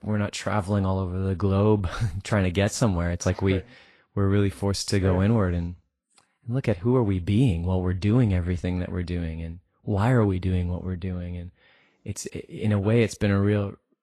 we're not traveling all over the globe trying to get somewhere. It's like we right. we're really forced to go right. inward and look at who are we being while we're doing everything that we're doing, and why are we doing what we're doing? And it's in a way, it's been a real,